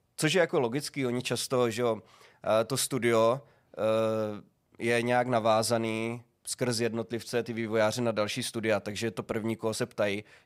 což je jako logický, oni často, že to studio je nějak navázaný skrz jednotlivce ty vývojáři na další studia, takže to první, koho se ptají,